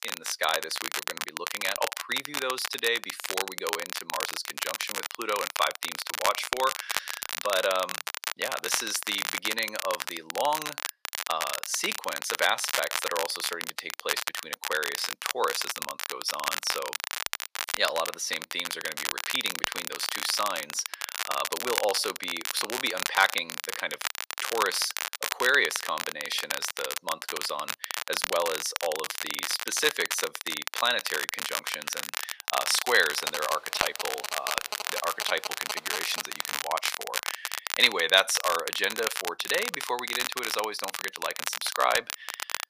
in the sky this week that we're going to be looking at. I'll preview those today before we go into Mars's conjunction with Pluto and five themes to watch for. But um yeah, this is the beginning of the long uh sequence of aspects that are also starting to take place between Aquarius and Taurus as the month goes on. So yeah, a lot of the same themes are going to be repeating between those two signs uh, but we'll also be so we'll be unpacking the kind of Taurus Aquarius combination as the month goes on as well as all of the specifics of the planetary conjunctions and uh, squares and their archetypal uh, the archetypal configurations that you can watch for anyway that's our agenda for today before we get into it as always don't forget to like and subscribe.